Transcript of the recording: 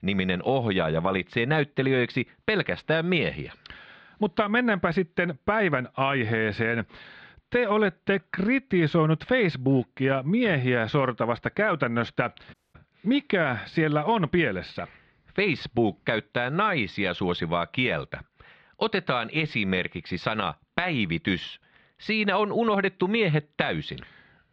niminen ohjaaja valitsee näyttelijöiksi pelkästään miehiä. Mutta mennäänpä sitten päivän aiheeseen. Te olette kritisoinut Facebookia miehiä sortavasta käytännöstä. Kyllä. Mikä siellä on pielessä? Facebook käyttää naisia suosivaa kieltä. Otetaan esimerkiksi sana päivitys. Siinä on unohdettu miehet täysin.